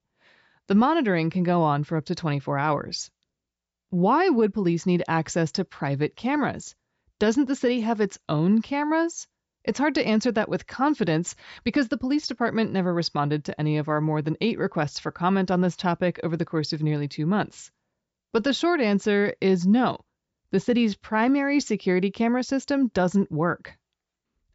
The monitoring can go on for up to 24 hours. Why would police need access to private cameras? Doesn't the city have its own cameras? It's hard to answer that with confidence because the police department never responded to any of our more than eight requests for comment on this topic over the course of nearly two months. But the short answer is no. The city's primary security camera system doesn't work.